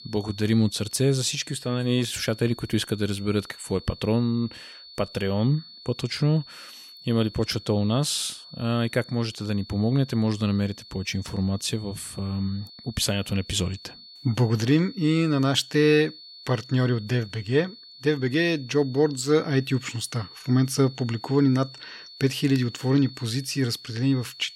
Благодарим от сърце за всички останали слушатели, които искат да разберат какво е патрон, патреон по-точно, има ли почвата у нас а, и как можете да ни помогнете. Може да намерите повече информация в а, описанието на епизодите. Благодарим и на нашите партньори от DFBG. DFBG е джоборд за IT-общността. В момента са публикувани над 5000 отворени позиции, разпределени в